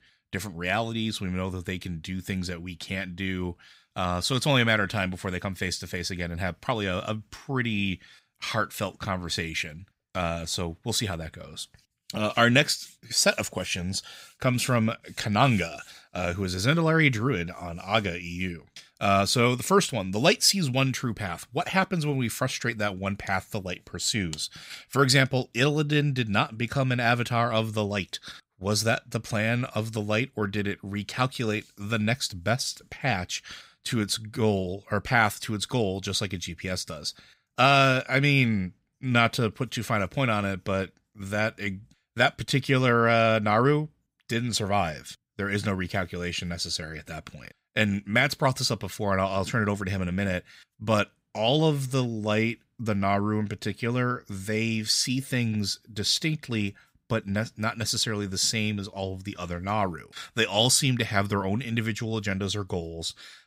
different realities. We know that they can do things that we can't do. Uh, so, it's only a matter of time before they come face to face again and have probably a, a pretty heartfelt conversation. Uh, so, we'll see how that goes. Uh, our next set of questions comes from Kananga, uh, who is a Zendelary druid on Aga EU. Uh, so, the first one The light sees one true path. What happens when we frustrate that one path the light pursues? For example, Illidan did not become an avatar of the light. Was that the plan of the light, or did it recalculate the next best patch? To its goal or path to its goal, just like a GPS does. Uh, I mean, not to put too fine a point on it, but that that particular uh, Naru didn't survive. There is no recalculation necessary at that point. And Matt's brought this up before, and I'll, I'll turn it over to him in a minute. But all of the light, the Naru in particular, they see things distinctly, but ne- not necessarily the same as all of the other Naru. They all seem to have their own individual agendas or goals.